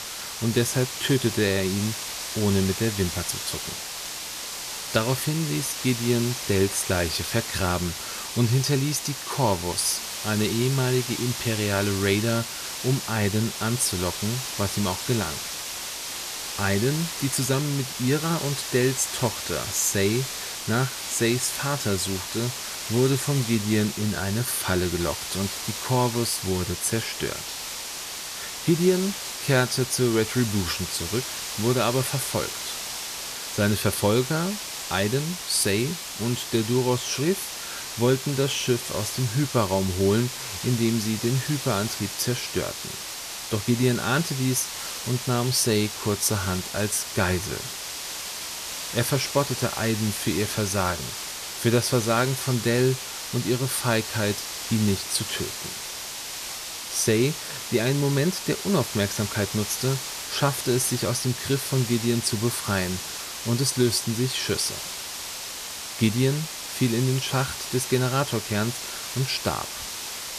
und deshalb tötete er ihn, ohne mit der Wimper zu zucken. Daraufhin ließ Gideon Dells Leiche vergraben und hinterließ die Corvus, eine ehemalige imperiale Raider, um Aiden anzulocken, was ihm auch gelang. Aiden, die zusammen mit ihrer und Dells Tochter Say nach Says Vater suchte, wurde von Gideon in eine Falle gelockt und die Corvus wurde zerstört. Gideon Kehrte zur Retribution zurück, wurde aber verfolgt. Seine Verfolger, Aiden, Say und der Duros Schrift, wollten das Schiff aus dem Hyperraum holen, indem sie den Hyperantrieb zerstörten. Doch Gideon ahnte dies und nahm Say kurzerhand als Geisel. Er verspottete Aiden für ihr Versagen, für das Versagen von Dell und ihre Feigheit, ihn nicht zu töten. Say, die einen Moment der Unaufmerksamkeit nutzte, schaffte es sich aus dem Griff von Gideon zu befreien und es lösten sich Schüsse. Gideon fiel in den Schacht des Generatorkerns und starb,